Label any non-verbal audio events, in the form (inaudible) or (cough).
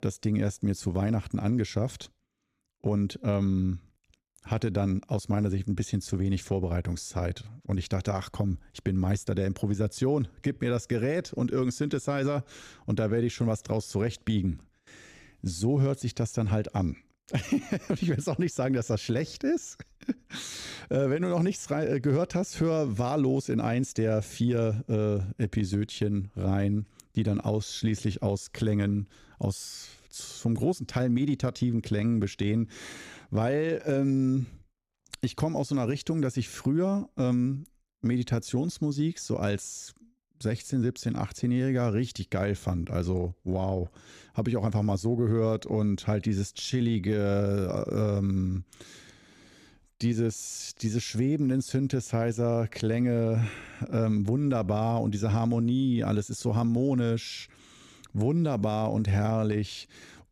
das Ding erst mir zu Weihnachten angeschafft und... Ähm, hatte dann aus meiner Sicht ein bisschen zu wenig Vorbereitungszeit und ich dachte ach komm ich bin Meister der Improvisation gib mir das Gerät und irgendeinen Synthesizer und da werde ich schon was draus zurechtbiegen so hört sich das dann halt an (laughs) ich will jetzt auch nicht sagen dass das schlecht ist (laughs) wenn du noch nichts gehört hast hör wahllos in eins der vier Episödchen rein die dann ausschließlich aus Klängen aus zum großen Teil meditativen Klängen bestehen, weil ähm, ich komme aus so einer Richtung, dass ich früher ähm, Meditationsmusik so als 16-, 17-, 18-Jähriger richtig geil fand. Also, wow, habe ich auch einfach mal so gehört und halt dieses chillige, ähm, dieses, diese schwebenden Synthesizer-Klänge, ähm, wunderbar und diese Harmonie, alles ist so harmonisch. Wunderbar und herrlich.